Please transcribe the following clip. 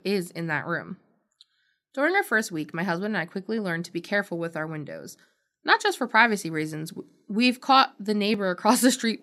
is in that room during our first week my husband and i quickly learned to be careful with our windows not just for privacy reasons, we've caught the neighbor across the street